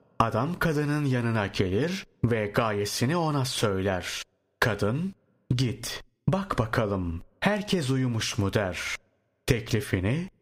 adam kadının yanına gelir ve gayesini ona söyler. Kadın git bak bakalım herkes uyumuş mu der. Teklifini